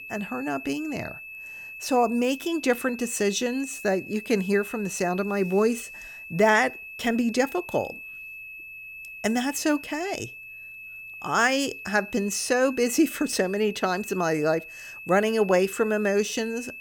and her not being there so making different decisions that you can hear from the sound of my voice that can be difficult and that's okay i have been so busy for so many times in my life running away from emotions